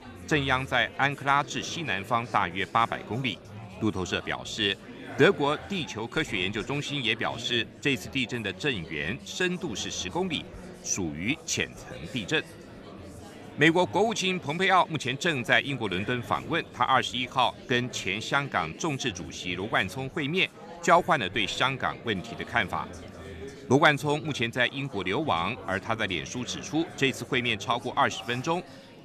。震央在安克拉至西南方大约800公里。路透社表示。德国地球科学研究中心也表示，这次地震的震源深度是十公里，属于浅层地震。美国国务卿蓬佩奥目前正在英国伦敦访问，他二十一号跟前香港众志主席罗冠聪会面，交换了对香港问题的看法。罗冠聪目前在英国流亡，而他在脸书指出，这次会面超过二十分钟